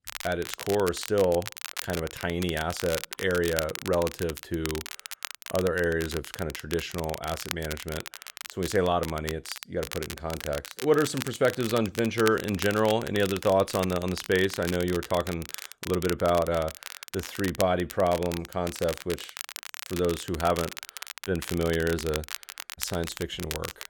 at its core still kind of a tiny asset area relative to other areas of kind of traditional asset management. So when we say a lot of money, it's you gotta put it in context. What are some perspectives on venture in general? Any other thoughts on the on the space? I know you were talking a little bit about uh, the three body problem concept, which for those who haven't been familiar is a, a science fiction work